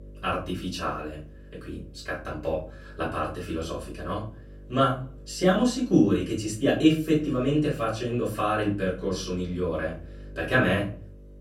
artificiale, e qui scatta un po' la parte filosofica, no? Ma siamo sicuri che ci stia effettivamente facendo fare il percorso migliore? perché a me